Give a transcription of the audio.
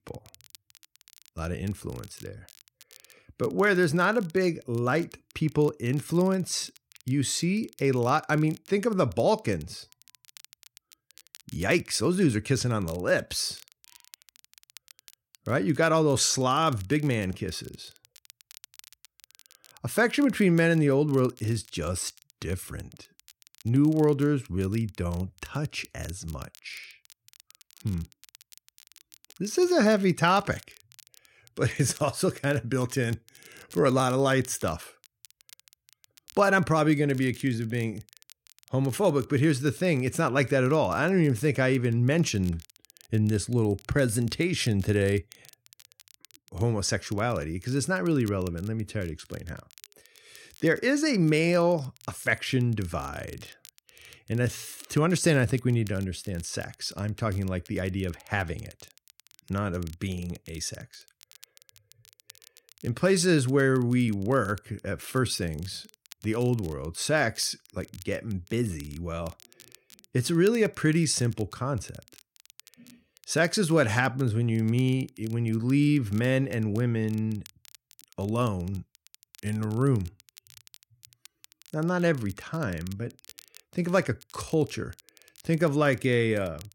a lot of influence there. But where there's not a big light people influence, you see a lot. I mean, think of the Balkans. Yikes, those dudes are kissing on the lips. Right? You got all those Slav big man kisses. Affection between men in the old world is just different. New worlders really don't touch as much. Hmm. This is a heavy topic. But it's also kind of built in for a lot of light stuff. But I'm probably going to be accused of being homophobic. But here's the thing it's not like that at all. I don't even think I even mentioned in this little presentation today homosexuality because it's not really relevant. Let me try to explain how. There is a male affection divide. And to understand, I think we need to understand sex. I'm talking like the idea of having it, not of being asex. In places where we work, at first things, the old world sex, like getting busy. Well, it's really a pretty simple concept. Sex is what happens when you meet when you leave men and women alone in a room. Now, not every time, but think of like a culture. Think of like a uh,